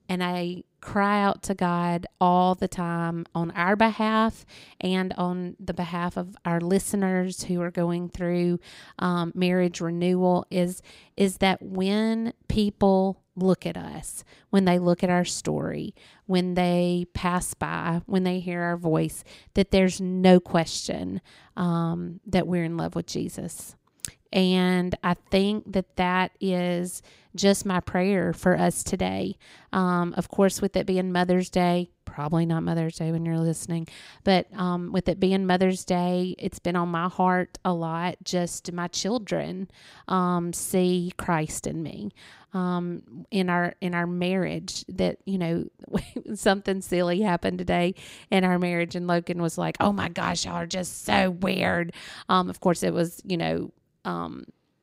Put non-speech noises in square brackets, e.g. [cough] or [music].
and I cry out to god all the time on our behalf and on the behalf of our listeners who are going through um, marriage renewal is is that when people look at us when they look at our story when they pass by when they hear our voice that there's no question um, that we're in love with jesus and I think that that is just my prayer for us today. Um, of course, with it being Mother's Day, probably not Mother's Day when you're listening, but um, with it being Mother's Day, it's been on my heart a lot. Just my children um, see Christ in me um, in our in our marriage. That you know, [laughs] something silly happened today in our marriage, and Loken was like, "Oh my gosh, y'all are just so weird." Um, of course, it was you know um